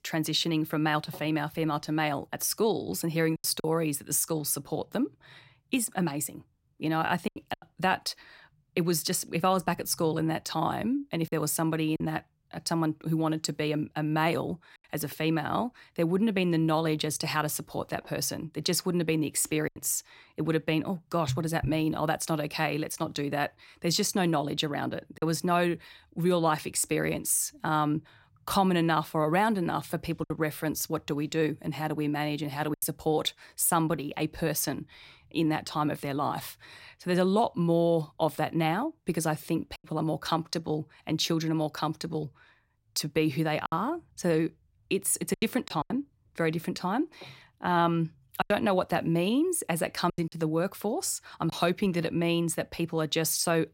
transitioning from male to female, female to male, at schools and hearing the stories that the schools support them, is amazing. You know, I think, and that it was just if I was back at school in that time, and if there was somebody in that uh, someone who wanted to be a, a male as a female, there wouldn't have been the knowledge as to how to support that person. There just wouldn't have been the experience. It would have been, oh gosh, what does that mean? Oh, that's not okay. Let's not do that. There's just no knowledge around it. There was no real life experience. Um, common enough or around enough for people to reference what do we do and how do we manage and how do we support somebody a person in that time of their life. So there's a lot more of that now because I think people are more comfortable and children are more comfortable to be who they are. So it's it's a different time, very different time. Um I don't know what that means as that comes into the workforce. I'm hoping that it means that people are just so